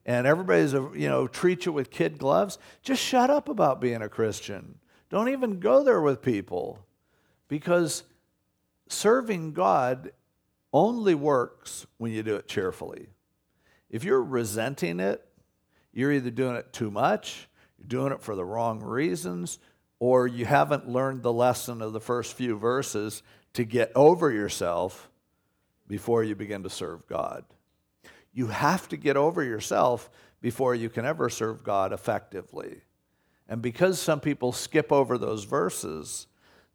and everybody's you know treat you with kid gloves just shut up about being a christian don't even go there with people because serving god only works when you do it cheerfully if you're resenting it you're either doing it too much, you're doing it for the wrong reasons, or you haven't learned the lesson of the first few verses to get over yourself before you begin to serve God. You have to get over yourself before you can ever serve God effectively. And because some people skip over those verses,